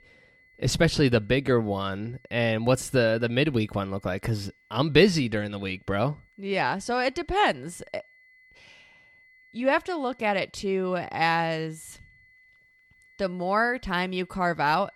especially the bigger one? And what's the the midweek one look like? Cause I'm busy during the week, bro. Yeah. So it depends. You have to look at it too as the more time you carve out